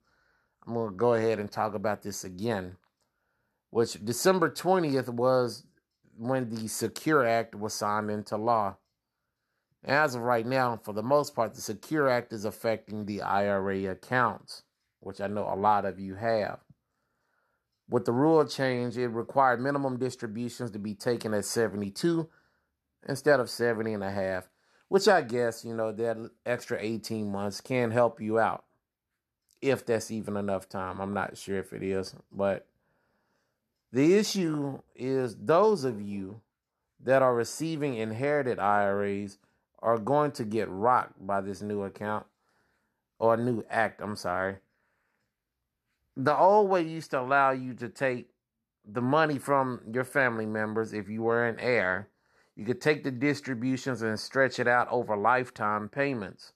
I'm going to go ahead and talk about this again. Which December 20th was when the Secure Act was signed into law. As of right now, for the most part, the Secure Act is affecting the IRA accounts, which I know a lot of you have. With the rule change, it required minimum distributions to be taken at 72 instead of 70 and a half. Which I guess, you know, that extra 18 months can help you out if that's even enough time. I'm not sure if it is, but the issue is those of you that are receiving inherited IRAs are going to get rocked by this new account or new act. I'm sorry. The old way used to allow you to take the money from your family members if you were an heir. You could take the distributions and stretch it out over lifetime payments.